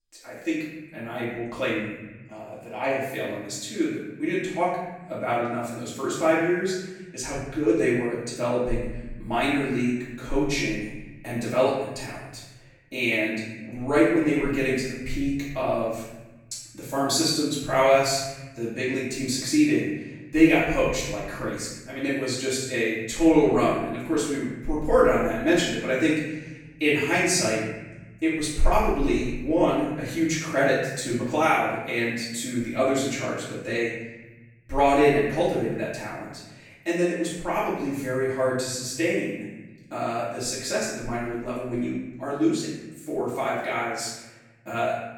I think, and I will claim uh, that I have failed on this too, that we didn't talk about enough in those first five years is how good they were at developing minor league coaching and development talent. And right when they were getting to the peak of the farm systems prowess, the big league team succeeding, they got poached like crazy. I mean, it was just a total run. And of course, we reported on that and mentioned it, but I think. In hindsight, it was probably one, a huge credit to McLeod and to the others in charge that they brought in and cultivated that talent. And then it was probably very hard to sustain uh, the success at the minor league level when you are losing four or five guys uh,